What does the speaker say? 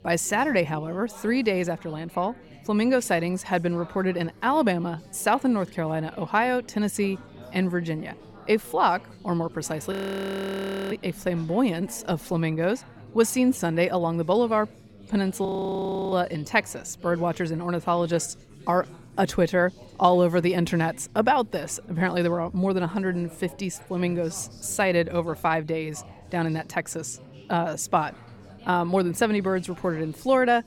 By Saturday, however, three days after landfall flamingo sightings had been reported in alabama south and north carolina ohio tennessee and virginia a flock or more precisely a flamboyance of flamingos was seen sunday along the bolivar peninsula in texas Birdwatchers and ornithologists are a twitter all over the internets about this apparently there were more than 150 flamingos sighted over five days down in that texas uh, spot um, more than 70 birds reported in florida